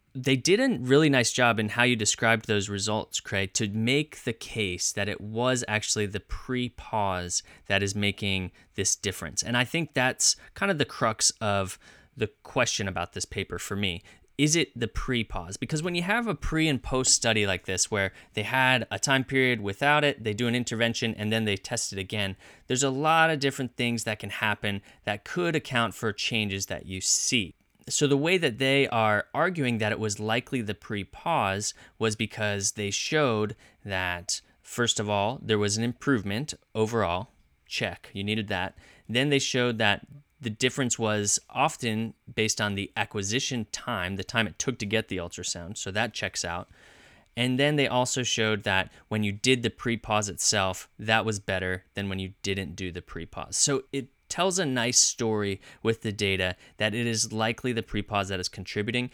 they did a really nice job in how you described those results, Craig, to make the case that it was actually the pre pause that is making this difference. And I think that's kind of the crux of the question about this paper for me. Is it the pre pause? Because when you have a pre and post study like this, where they had a time period without it, they do an intervention, and then they test it again, there's a lot of different things that can happen that could account for changes that you see. So the way that they are arguing that it was likely the pre pause was because they showed that, first of all, there was an improvement overall. Check, you needed that. Then they showed that the difference was often based on the acquisition time the time it took to get the ultrasound so that checks out and then they also showed that when you did the pre-pause itself that was better than when you didn't do the pre-pause so it Tells a nice story with the data that it is likely the pre-pause that is contributing,